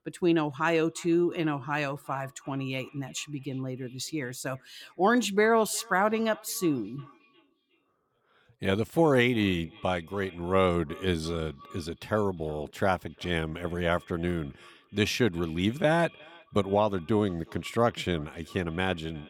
between Ohio 2 and Ohio 528 and that should begin later this year. So, orange barrels sprouting up soon. Yeah, the 480 by Greaton Road is a is a terrible traffic jam every afternoon. This should relieve that, but while they're doing the construction, I can't imagine